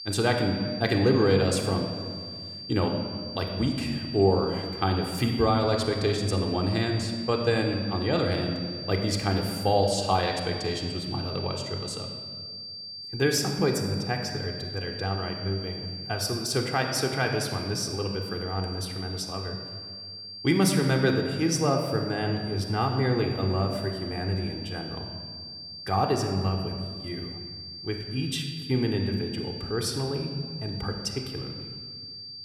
and so that can, that can liberate us from you know like weak or kind of febrile expectations on the one hand but then on the other hand like these kind of false high expectations which might otherwise trip us up there's some points in the text that are, that are downright moving uh, so, so, try, so try this one this is a little bit further on in this tremendous lover we must remember that his love for men is not merely a love for humanity in general. God is in love with you, with each human individual personally and particularly.